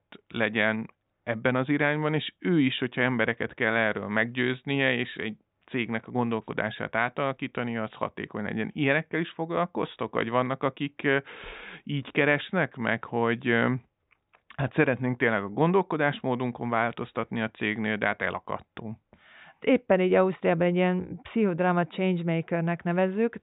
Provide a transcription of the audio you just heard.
legyen ebben az irányban, és ő is, hogyha embereket kell erről meggyőznie, és egy cégnek a gondolkodását átalakítani, az hatékony legyen. Ilyenekkel is foglalkoztok, vagy vannak, akik így keresnek meg, hogy hát szeretnénk tényleg a gondolkodás gondolkodásmódunkon változtatni a cégnél, de hát elakadtunk. Éppen egy Ausztriában egy ilyen pszichodráma changemakernek nevezzük,